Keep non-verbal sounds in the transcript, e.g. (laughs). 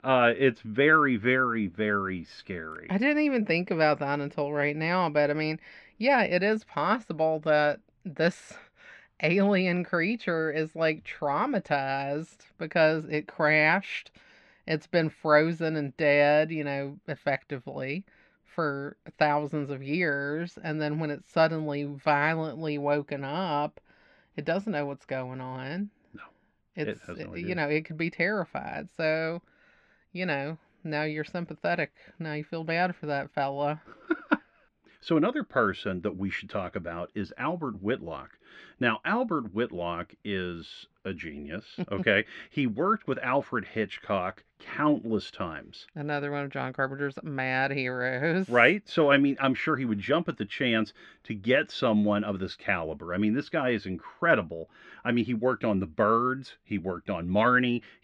Uh, it's very, very, very scary. I didn't even think about that until right now. But I mean, yeah, it is possible that this alien creature is like traumatized because it crashed. It's been frozen and dead, you know, effectively for thousands of years. And then when it's suddenly violently woken up, it doesn't know what's going on it's it really you do. know it could be terrified so you know now you're sympathetic now you feel bad for that fella (laughs) so another person that we should talk about is albert whitlock now, Albert Whitlock is a genius. Okay. (laughs) he worked with Alfred Hitchcock countless times. Another one of John Carpenter's mad heroes. Right. So, I mean, I'm sure he would jump at the chance to get someone of this caliber. I mean, this guy is incredible. I mean, he worked on the birds, he worked on Marnie,